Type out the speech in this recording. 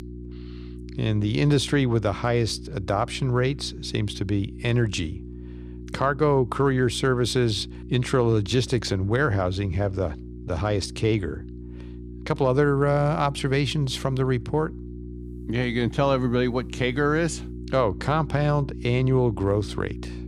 And the industry with the highest adoption rates seems to be energy. Cargo, courier services, intra logistics, and warehousing have the, the highest Kager. A couple other uh, observations from the report. Yeah, you're going to tell everybody what Kager is? oh compound annual growth rate